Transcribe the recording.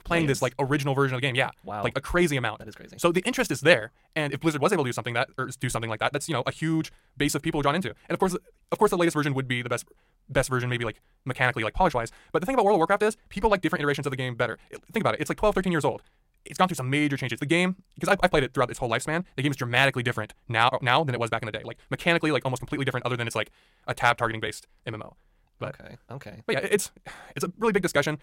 playing millions. this like original version of the game yeah wow like a crazy amount that is crazy so the interest is there and if blizzard was able to do something that or do something like that that's you know a huge base of people drawn into and of course of course the latest version would be the best best version maybe like mechanically like polish wise but the thing about World of warcraft is people like different iterations of the game better it, think about it it's like 12 13 years old it's gone through some major changes the game because I've, I've played it throughout its whole lifespan the game is dramatically different now, now than it was back in the day like mechanically like almost completely different other than it's like a tab targeting based mmo but, okay okay but yeah it, it's it's a really big discussion